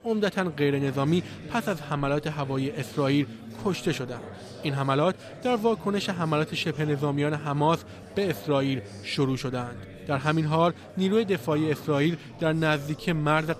عمدتا غیر نظامی پس از حملات هوایی اسرائیل کشته شدند. این حملات در واکنش حملات شبه نظامیان حماس به اسرائیل شروع شدند. در همین حال نیروی دفاعی اسرائیل در نزدیکی مرز